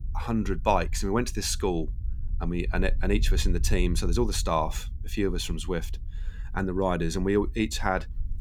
100 bikes and we went to this school and we and, and each of us in the team so there's all the staff a few of us from Zwift and the riders and we each had